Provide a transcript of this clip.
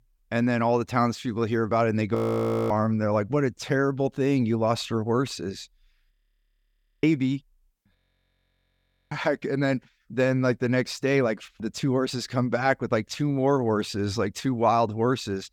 And then all the townspeople hear about it, and they go farm. And they're like, "What a terrible thing! You lost your horses." "Maybe." back. And then, then like the next day, like the two horses come back with like two more horses, like two wild horses.